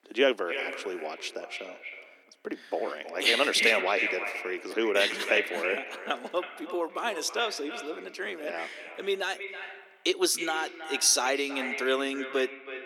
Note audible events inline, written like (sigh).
Did you ever actually watch that show? It's pretty boring. Like I can understand (laughs) why he did it for free because who would actually pay for it? (laughs) well, people were buying his stuff, so he was living the dream, man. Yeah. I mean, I. It was not exciting and thrilling, but